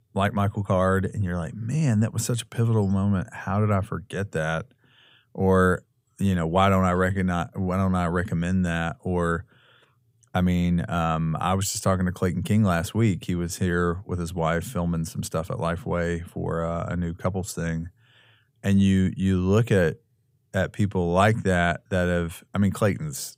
like michael card and you're like man that was such a pivotal moment how did i forget that or you know why don't i recognize why don't i recommend that or i mean um, i was just talking to clayton king last week he was here with his wife filming some stuff at lifeway for uh, a new couples thing and you you look at at people like that that have i mean clayton's